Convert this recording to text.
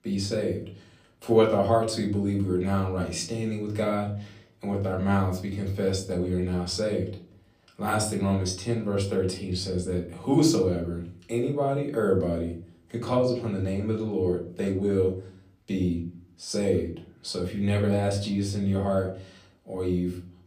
be saved for with our hearts we believe we are now in right standing with god and with our mouths we confess that we are now saved Lastly, Romans 10 verse 13 says that whosoever anybody or body who calls upon the name of the Lord, they will be saved. So if you have never asked Jesus into your heart, or you've